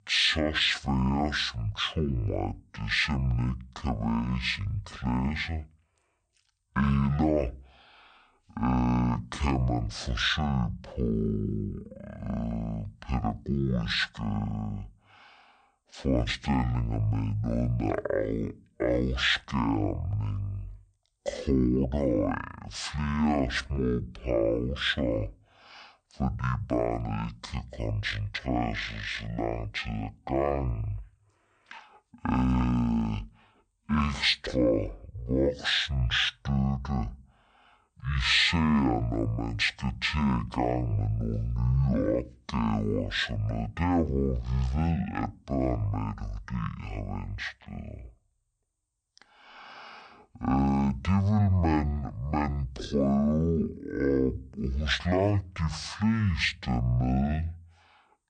så svære symptomer, at det simpelthen ikke kan være i sin klasse? Eller kan man forsøge på pædagogiske foranstaltninger med noget med afskærmning, kortere, flere små pauser, fordi barnet ikke kan koncentrere sig så lang tid ad gangen? Øh, ekstra voksenstøtte, især når man skal til i gang med nogle nye opgaver og sådan noget. Der, hvor vi ved, at børn med ADHD har vanskeligheder. Øh, det vil man, man prøve at, og hos langt de fleste med.